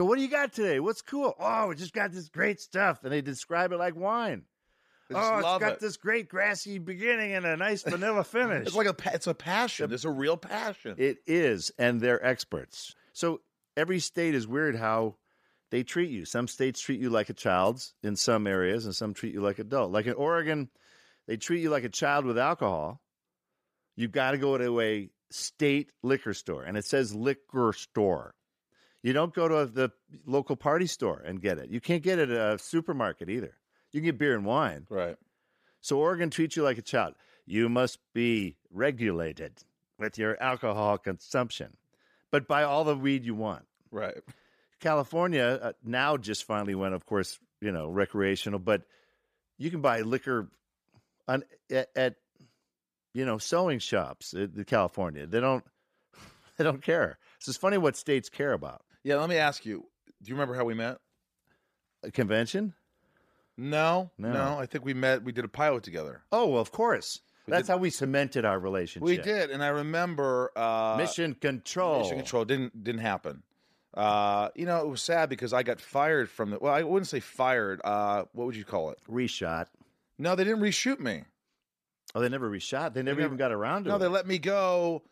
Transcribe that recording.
what do you got today? What's cool? Oh, we just got this great stuff. And they describe it like wine. Oh, it's got it. this great grassy beginning and a nice vanilla finish. it's like a it's a passion. It's a, it's a real passion. It is, and they're experts. So every state is weird how they treat you. Some states treat you like a child's in some areas, and some treat you like an adult. Like in Oregon, they treat you like a child with alcohol you got to go to a state liquor store and it says liquor store you don't go to the local party store and get it you can't get it at a supermarket either you can get beer and wine right so oregon treats you like a child you must be regulated with your alcohol consumption but buy all the weed you want right california uh, now just finally went of course you know recreational but you can buy liquor on, at, at you know, sewing shops, in California. They don't, they don't care. So it's funny what states care about. Yeah, let me ask you. Do you remember how we met? A convention? No, no. no I think we met. We did a pilot together. Oh well, of course. We That's did, how we cemented our relationship. We did, and I remember uh, Mission Control. Mission Control didn't didn't happen. Uh, you know, it was sad because I got fired from the. Well, I wouldn't say fired. Uh, what would you call it? Reshot. No, they didn't reshoot me oh they never reshot they never, they never even got around to no that. they let me go